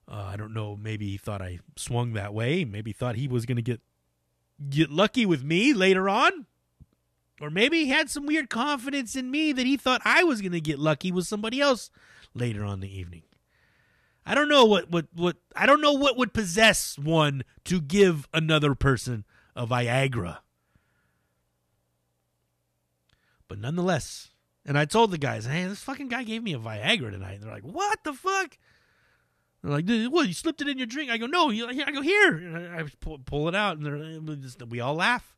Uh, I don't know maybe he thought I swung that way, maybe he thought he was going to get get lucky with me later on. Or maybe he had some weird confidence in me that he thought I was going to get lucky with somebody else later on in the evening. I don't know what what what I don't know what would possess one to give another person a viagra. But nonetheless, and I told the guys, "Hey, this fucking guy gave me a Viagra tonight." And they're like, "What the fuck?" And they're like, Dude, "What? You slipped it in your drink?" I go, "No." He, he, I go, "Here." And I, I pull, pull it out, and we, just, we all laugh.